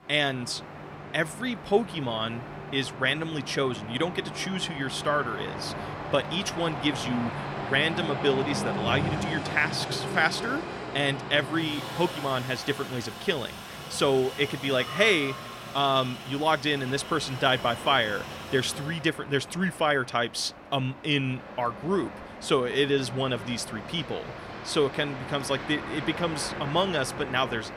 and every Pokemon is randomly chosen. You don't get to choose who your starter is, but each one gives you random abilities that allow you to do your tasks faster. And every Pokemon has different ways of killing. So it could be like, hey, um, you logged in and this person died by fire. There's three different, there's three fire types um, in our group. So it is one of these three people. So it kind of becomes like, the, it becomes among us, but now there's